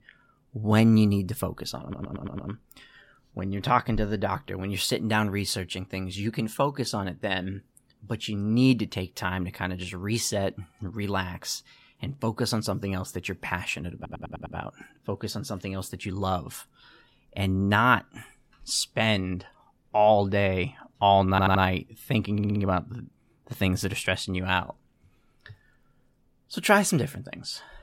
when you need to focus on them. When you're talking to the doctor, when you're sitting down researching things, you can focus on it then, but you need to take time to kind of just reset and relax and focus on something else that you're passionate about, focus on something else that you love, and not spend all day, all night thinking about the things that are stressing you out. So try some different things.